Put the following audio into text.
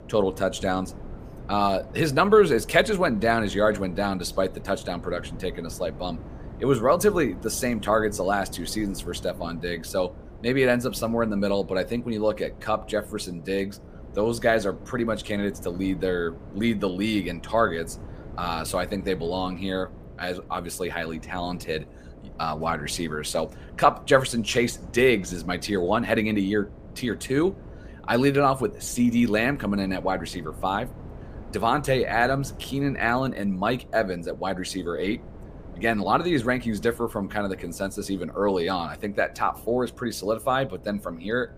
total touchdowns. Uh, his numbers, his catches went down, his yards went down, despite the touchdown production taking a slight bump. It was relatively the same targets the last two seasons for Stefan Diggs, so maybe it ends up somewhere in the middle. But I think when you look at Cup Jefferson Diggs, those guys are pretty much candidates to lead their lead the league in targets. Uh, so I think they belong here as obviously highly talented. Uh, wide receivers, so cup Jefferson Chase Diggs is my tier one heading into year tier two. I lead it off with CD Lamb coming in at wide receiver five, Devontae Adams, Keenan Allen, and Mike Evans at wide receiver eight. Again, a lot of these rankings differ from kind of the consensus, even early on. I think that top four is pretty solidified, but then from here,